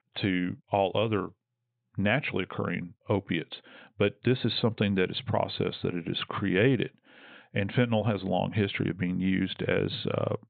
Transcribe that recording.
to all other naturally occurring opiates but this is something that is processed that it is created and fentanyl has a long history of being used as